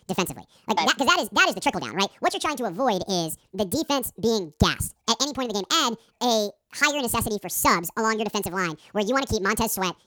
defensively. like that. Because that is that is the trickle down, right? What you're trying to avoid is the defense being gassed at any point in the game. Add a higher necessity for subs along your defensive line, where you want to keep Montez Sweat,